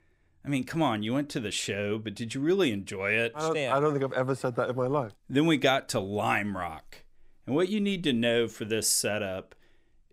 I mean, come on, you went to the show, but did you really enjoy it? I don't, I don't think I've ever said that in my life. Then we got to Lime Rock. And what you need to know for this setup